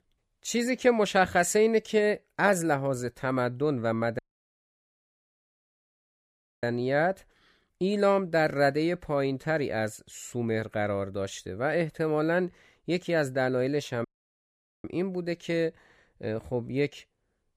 چیزی که مشخصه اینه که از لحاظ تمدن و مدنیت ایلام در رده پایینتری از سومر قرار داشته و احتمالا یکی از دلایلش هم این بوده که خب